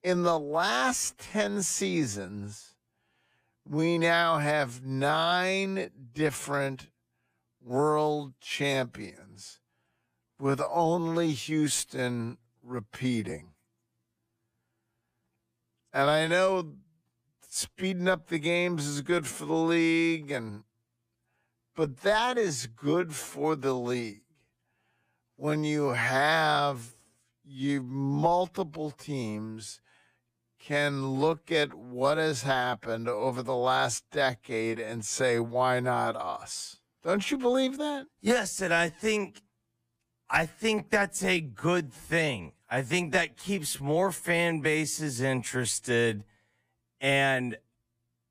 in the last ten seasons, we now have nine different world champions with only Houston repeating. And I know speeding up the games is good for the league, and but that is good for the league when you have you multiple teams can look at what has happened over the last decade and say, "Why not us?" Don't you believe that? Yes, and I think, I think that's a good thing. I think that keeps more fan bases interested. And